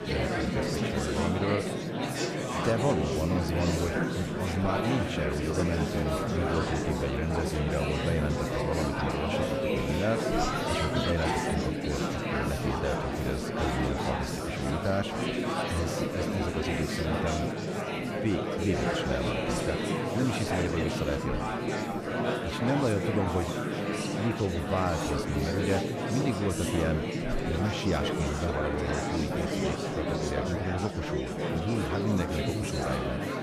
lehet velük eszmét csinálni valamiről. De valóban az van, hogy, hogy az már nincsen, hogy oda mentünk, meg voltunk hívve egy rendezvényre, ahol bejelentettek valamit, amiről azt tudtuk, hogy mi lesz, és amikor bejelentettünk, akkor akkor letérdeltünk, hogy ez, ez milyen fantasztikus újítás. Ez, ez, ezek az idők szerintem vég, végletesen elmúltak. Tehát nem is hiszem, hogy ebből vissza lehet jönni. És nem nagyon tudom, hogy mi fog változni, mert ugye mindig voltak ilyen ilyen messiásként beharalózott új készülék kategóriák, mint amilyen az okos óra. Hogy hú, hát mindenkinek okos órája van.